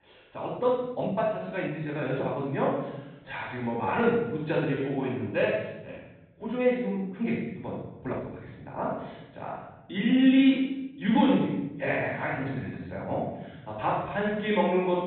자, 어떤 엄빠 찬스가 있는지 제가 여쭤봤거든요. 자, 지금 뭐 많은 문자들이 오고 있는데, 예, 그 중에 지금 한개 한번 골라보도록 하겠습니다. 자, 1265님. 예, 아이, 당첨이 되셨어요. 밥한끼 먹는